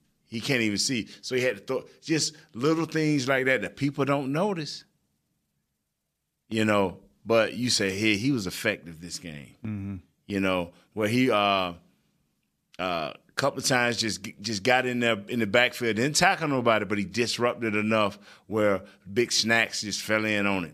He can't even see. So he had to throw just little things like that that people don't notice, you know. But you say, "Hey, he was effective this game, mm-hmm. you know." Where he uh, uh, a couple of times just just got in there in the backfield, didn't tackle nobody, but he disrupted enough where Big Snacks just fell in on